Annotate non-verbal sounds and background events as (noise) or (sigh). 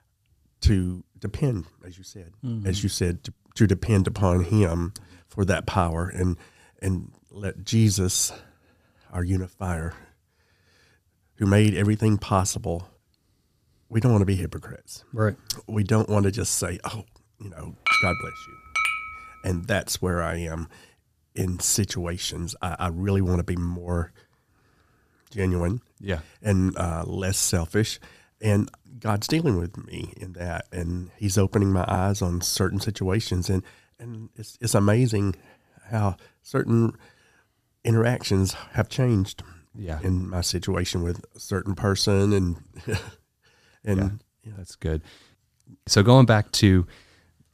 to depend, as you said, mm-hmm. as you said, to, to depend upon Him for that power and, and let Jesus, our unifier, who made everything possible we don't want to be hypocrites right we don't want to just say oh you know god bless you and that's where i am in situations i, I really want to be more genuine yeah and uh, less selfish and god's dealing with me in that and he's opening my eyes on certain situations and, and it's, it's amazing how certain interactions have changed yeah. in my situation with a certain person and, (laughs) and yeah, yeah. that's good. So going back to